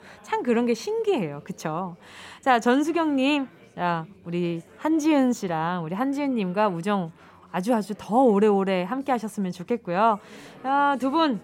참 그런 게 신기해요. 그렇죠? 자, 전수경 님. 자, 우리 한지은 씨랑 우리 한지은 님과 우정 아주아주 아주 더 오래오래 오래 함께 하셨으면 좋겠고요. 두분